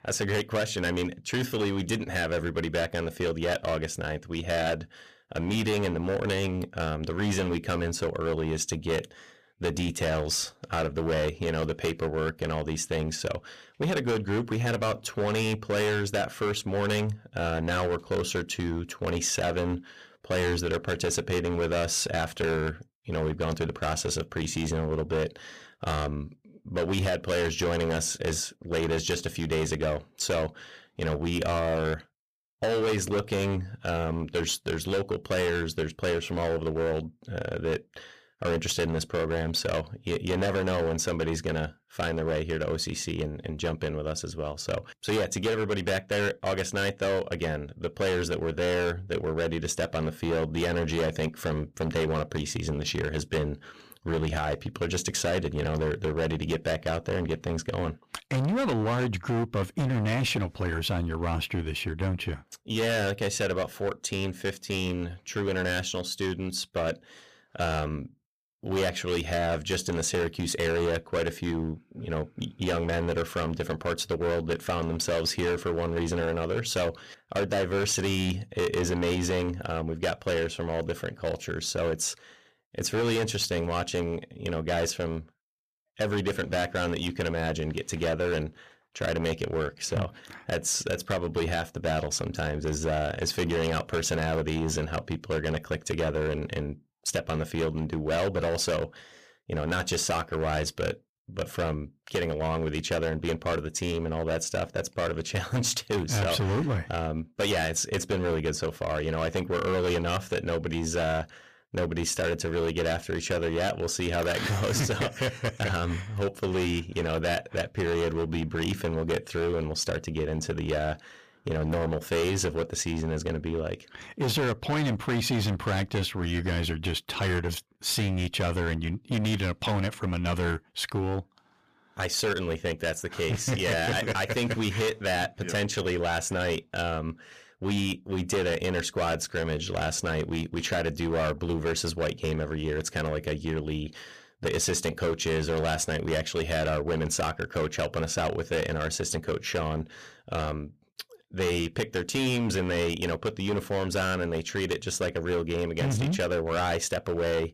That's a great question. I mean, truthfully, we didn't have everybody back on the field yet August 9th. We had a meeting in the morning. Um, the reason we come in so early is to get the details out of the way, you know, the paperwork and all these things. So we had a good group. We had about 20 players that first morning. Uh, now we're closer to 27 players that are participating with us after, you know, we've gone through the process of preseason a little bit. Um, but we had players joining us as late as just a few days ago, so you know we are always looking. Um, there's there's local players, there's players from all over the world uh, that are interested in this program. So you, you never know when somebody's going to find their way here to OCC and, and jump in with us as well. So so yeah, to get everybody back there, August ninth, though. Again, the players that were there, that were ready to step on the field, the energy I think from from day one of preseason this year has been really high people are just excited you know they're, they're ready to get back out there and get things going and you have a large group of international players on your roster this year don't you yeah like i said about 14 15 true international students but um, we actually have just in the syracuse area quite a few you know young men that are from different parts of the world that found themselves here for one reason or another so our diversity is amazing um, we've got players from all different cultures so it's it's really interesting watching you know guys from every different background that you can imagine get together and try to make it work. So that's that's probably half the battle sometimes is uh, is figuring out personalities and how people are going to click together and, and step on the field and do well. But also, you know, not just soccer wise, but but from getting along with each other and being part of the team and all that stuff. That's part of a challenge too. Absolutely. So, um, but yeah, it's it's been really good so far. You know, I think we're early enough that nobody's. Uh, Nobody's started to really get after each other yet. We'll see how that goes. So, um, hopefully, you know, that that period will be brief and we'll get through and we'll start to get into the, uh, you know, normal phase of what the season is going to be like. Is there a point in preseason practice where you guys are just tired of seeing each other and you you need an opponent from another school? I certainly think that's the case. Yeah. I, I think we hit that potentially yeah. last night. Yeah. Um, we, we did an inner squad scrimmage last night. We, we try to do our blue versus white game every year. It's kind of like a yearly, the assistant coaches. Or last night we actually had our women's soccer coach helping us out with it, and our assistant coach Sean. Um, they pick their teams and they you know put the uniforms on and they treat it just like a real game against mm-hmm. each other. Where I step away,